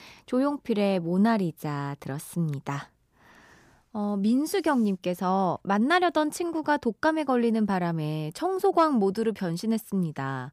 조용필의 모나리자. 들었습니다. 어, 민수경님께서 만나려던 친구가 독감에 걸리는 바람에 청소광 모드로 변신했습니다.